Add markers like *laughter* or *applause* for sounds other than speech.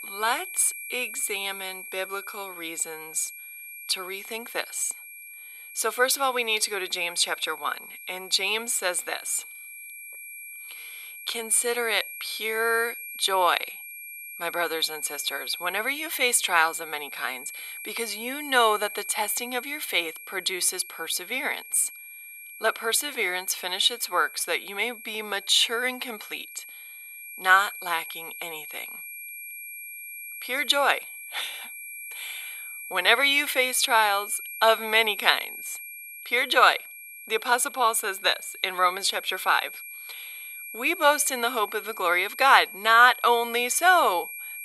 let's examine biblical reasons to rethink this. So, first of all, we need to go to James chapter one. And James says this Consider it pure joy, my brothers and sisters, whenever you face trials of many kinds, because you know that the testing of your faith produces perseverance. Let perseverance finish its works so that you may be mature and complete, not lacking anything. Pure joy. *laughs* Whenever you face trials of many kinds, pure joy. The Apostle Paul says this in Romans chapter 5 We boast in the hope of the glory of God. Not only so,